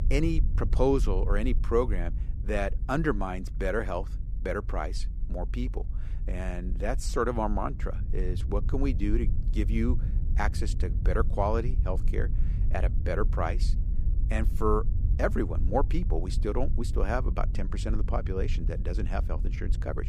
any proposal or any program that undermines better health, better price, more people. And that's sort of our mantra is what can we do to give you access to better quality health care at a better price and for everyone, more people. We still don't we still have about ten percent of the population that doesn't have health insurance